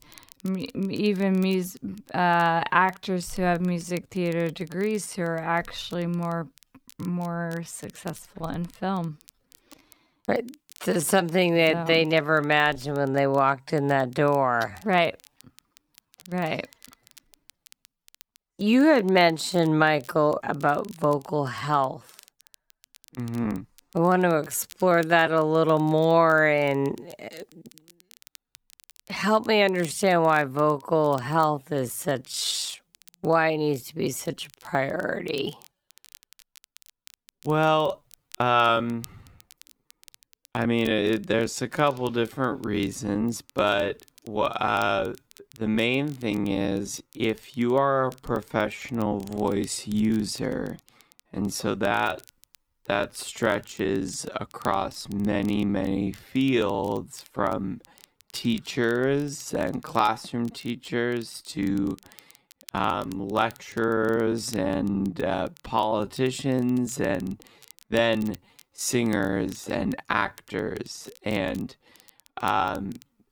m- even mus- uh, actors who have music theater degrees who are actually more, more successful in film. Right. So something that so. they never imagined when they walked in that door. Right. Right. You had mentioned, Michael, about vocal health. Mm-hmm. i want to explore that a little more and help me understand why vocal health is such why it needs to be such a priority well um, i mean it, there's a couple different reasons but uh, the main thing is if you are a professional voice user and so that that stretches across many many fields from teachers and classroom teachers to um, lecturers and uh, politicians and then singers and actors and um,